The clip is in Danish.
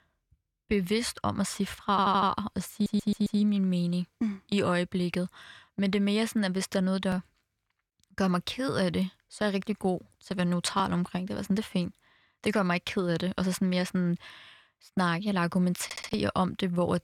bevidst om at sige fra og sige min mening mm. i øjeblikket. Men det er mere sådan, at hvis der er noget, der gør mig ked af det, så er jeg rigtig god til at være neutral omkring det. Var sådan, det er fint. Det gør mig ikke ked af det. Og så sådan mere sådan snakke eller argumentere om det, hvor